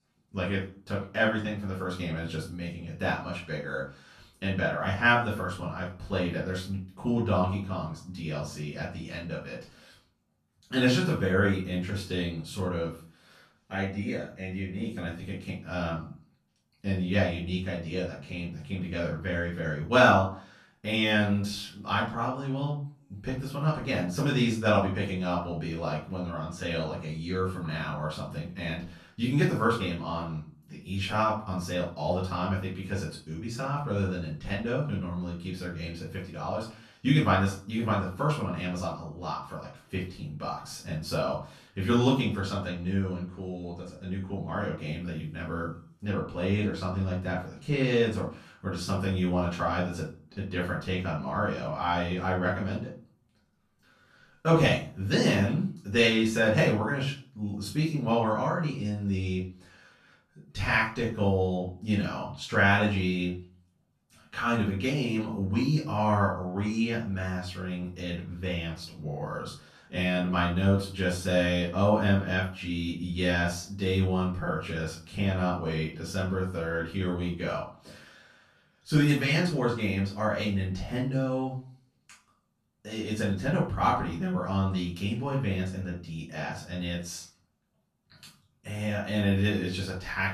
like it took everything from the first game and it's just making it that much bigger and better. I have the first one. I've played it. There's some cool Donkey Kongs DLC at the end of it. And it's just a very interesting sort of idea and unique and I think it can, um and yeah, unique idea that came that came together very, very well. And I probably will pick this one up again. Some of these that I'll be picking up will be like when they're on sale, like a year from now or something. And you can get the first game on the eShop on sale all the time. I think because it's Ubisoft rather than Nintendo, who normally keeps their games at fifty dollars. You can find this you can find the first one on Amazon a lot for like fifteen bucks. And so if you're looking for something new and cool, that's a new cool Mario game that you've never never played or something like that for the kids or or just something you want to try that's a, a different take on mario i i recommend it okay then they said hey we're gonna sh- speaking while well, we're already in the tactical you know strategy Kind of a game we are remastering Advanced Wars, and my notes just say OMFG yes day one purchase cannot wait December third here we go. So the Advanced Wars games are a Nintendo, it's a Nintendo property. They were on the Game Boy Advance and the DS, and it's and it's just a